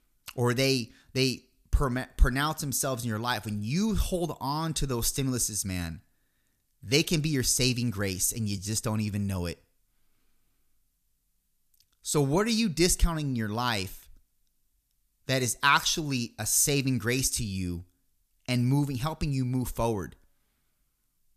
or they, they perm- pronounce themselves in your life, when you hold on to those stimuluses, man, they can be your saving grace and you just don't even know it. So, what are you discounting in your life that is actually a saving grace to you and moving, helping you move forward?